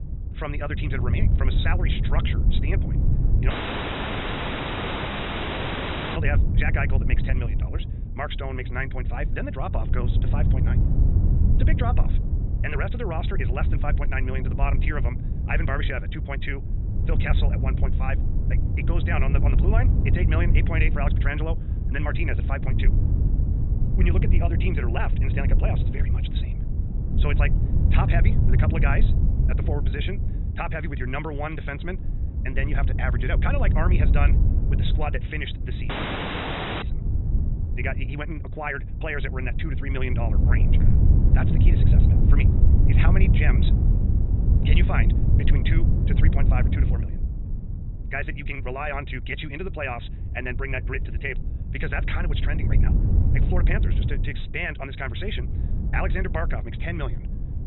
from the other teams that are remaining from a salary structure standpoint. You know they have Jack Eichel that makes ten million dollars. Mark Stone makes nine point five. Then the drop off goes to five point nine. It's a big drop off, and the rest of their roster is less than five point nine million. To the bottom tier of them, Ivan Barbashev at two point two, Phil Kessel at one point five. it goes down on the, on the blue line. It's $8 million, 8.8 for Alex Petrangelo, and then Martinez at five point two. When you look at the other teams that are left in the Stanley Cup playoffs, it's very much the same. So it's like top heavy with a couple of guys at the forward position, top heavy with your number one defenseman, and then you have to average it out. Kind of like Army has done with the squad that finished the season. They got he went and acquired players that were in that two to three million dollar range. Mm-hmm. That's the key to success now for me, is how many gems. Can you find between two to 3.5 or two to 4 million guys that you can rely on to get you into the playoffs and then bring that grit to the table? Because that's kind of what's trending right now. Like the Florida Panthers, just to, to expand on this conversation, Alexander Barkov makes 10 million,